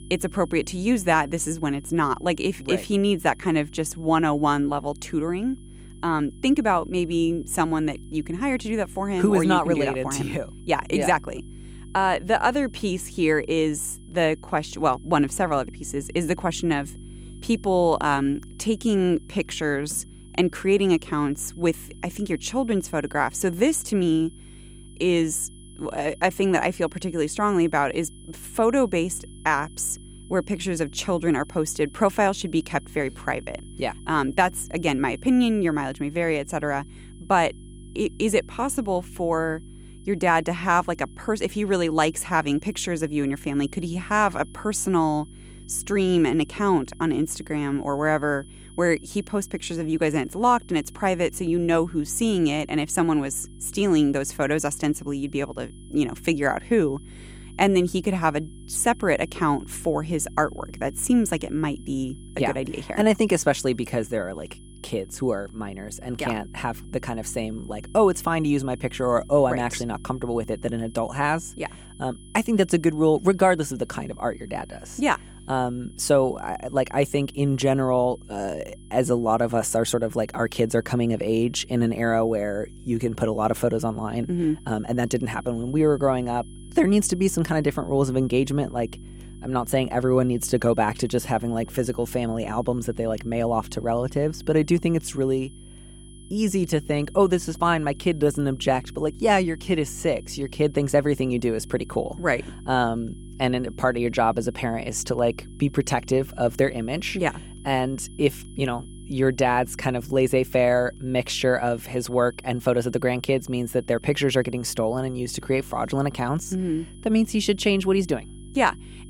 it's appropriate to use that. This is when it's not. Like if, right. if he needs that kind of just 101 level tutoring, um, think about maybe someone that you can hire to do that for him. Who is or not related do to him. you. Yeah, exactly. Yeah. Uh, the other piece here is the question, well, one of several other pieces is the question of, People um, taking pictures and creating accounts with, I think, your children's photographs. So this to me is a thing that I feel particularly strongly about is photo-based apps where pictures of children are posted. Profiles should be kept very private. Yeah. Um, that's, again, my opinion. Your mileage may vary, et cetera. But is it possible for... Your dad to have, like, a person if he really likes having pictures of you and your family, could he have a personal stream and account on Instagram or wherever where he posts pictures of you guys and it's locked and it's private so you know who's seeing it? And if someone was stealing those photos, ostensibly you'd be able to, you know, figure out who. And then he could have a separate account for his artwork. That seems like it might be a yeah. good idea here. And I think, especially because there are like Kids who are minors and yeah. can't have the kind of same, like, oh, it's fine to use my picture, or oh, I'm right. actually not comfortable with it that an adult has. Yeah. Um, I think that's a good rule, regardless of the kind of art your dad does. Yeah. Um, So, I, like, I think in general, uh, as a lot of us are sort of like our kids are coming of age in an era where you can put a lot of photos online, mm-hmm. um, and that didn't happen when we were growing up. There needs to be some kind of different rules of engagement. Like, I'm not saying everyone needs to go back to just having like physical family albums that they like mail off to relatives, but I do think it's really easy to think, "Oh, this is fine. My kid doesn't object." But like, yeah, your kid is six. Your kid thinks everything you do is pretty cool, right? Um and a part of your job as a parent is to like be protective of their image yeah and if you know your dad's kind of laissez-faire mixture of his work and photos of the grandkids means that their pictures are getting stolen and used to create fraudulent accounts mm-hmm. that means he should change what he's doing yeah